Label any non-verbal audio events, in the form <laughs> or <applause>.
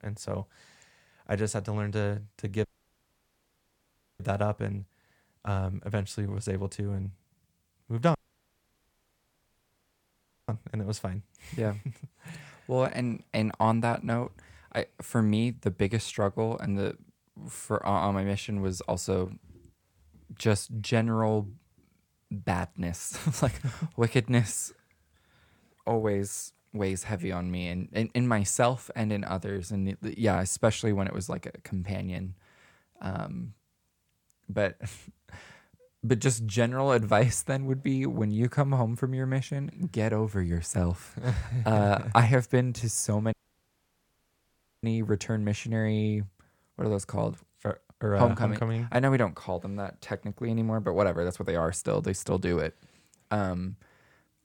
and so I just had to learn to to give that up, and um, eventually was able to, and moved on, and it was fine. Yeah. <laughs> well, and and on that note, I for me the biggest struggle and the for uh, on my mission was also just general badness <laughs> like wickedness always weighs heavy on me and in myself and in others and yeah especially when it was like a companion um but but just general advice then would be when you come home from your mission get over yourself <laughs> uh i have been to so many return missionary what are those called For, or, homecoming. Uh, homecoming i know we don't call them that technically anymore but whatever that's what they are still they still do it um